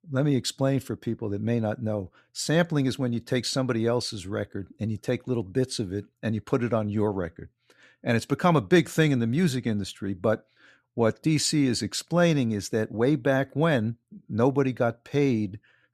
Let me explain for people that may not know sampling is when you take somebody else's record and you take little bits of it and you put it on your record. And it's become a big thing in the music industry, but. What DC is explaining is that way back when nobody got paid